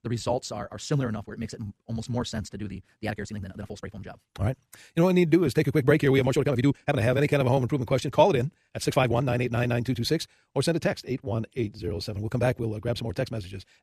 the results are are similar enough where it makes it m- almost more sense to do the the attic air ceiling than than a full spray foam job. All right? You know, what I need to do is take a quick break here. We have more show to come. If you do happen to have any kind of a home improvement question, call it in at 651-989-9226. Or send a text eight one eight zero seven. We'll come back. We'll uh, grab some more text messages